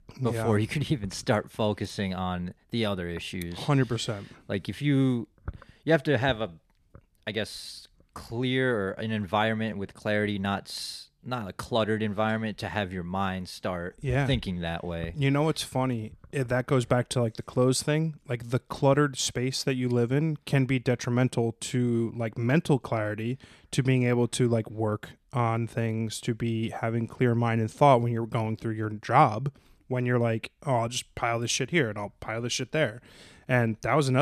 before yeah. you can even start focusing on the other issues 100% like if you you have to have a i guess clear an environment with clarity not not a cluttered environment to have your mind start yeah. thinking that way you know what's funny if that goes back to like the clothes thing like the cluttered space that you live in can be detrimental to like mental clarity to being able to like work on things to be having clear mind and thought when you're going through your job when you're like oh i'll just pile this shit here and i'll pile this shit there and that was